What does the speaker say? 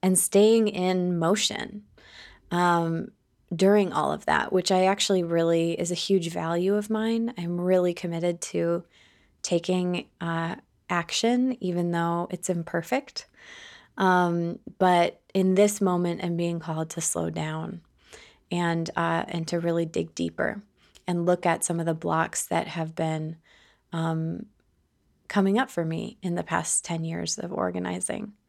and staying in motion um, during all of that, which I actually really is a huge value of mine. I'm really committed to taking. Uh, action, even though it's imperfect, um, but in this moment i'm being called to slow down and uh, and to really dig deeper and look at some of the blocks that have been um, coming up for me in the past 10 years of organizing.